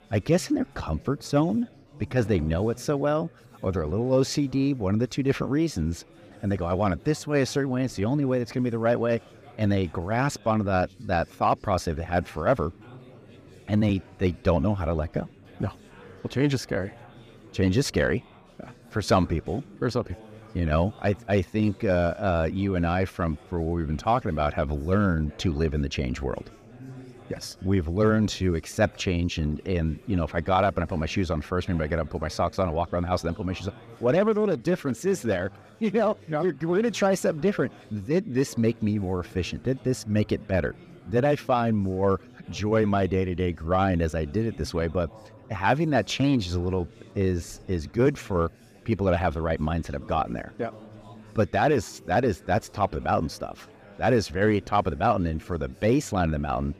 I guess, in their comfort zone because they know it so well, or they're a little OCD. One of the two different reasons, and they go, "I want it this way, a certain way. It's the only way that's going to be the right way," and they grasp onto that that thought process they had forever, and they they don't know how to let go. No, well, change is scary. Change is scary yeah. for some people. For some people. You know, I I think uh, uh, you and I from for what we've been talking about have learned to live in the change world. Yes, we've learned to accept change and and you know if I got up and I put my shoes on first, maybe I got to put my socks on and walk around the house, and then put my shoes on. Whatever the little difference is there, you know, yeah. we're, we're going to try something different. Did this make me more efficient? Did this make it better? Did I find more joy in my day to day grind as I did it this way? But having that change is a little is is good for. People that have the right mindset have gotten there. Yeah. But that is that is that's top of the mountain stuff. That is very top of the mountain. And for the baseline of the mountain,